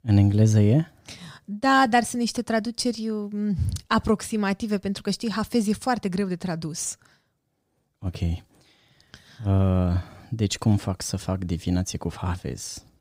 în engleză e? Da, dar sunt niște traduceri um, aproximative, pentru că știi, hafez e foarte greu de tradus. Ok. Uh, deci cum fac să fac divinație cu hafez?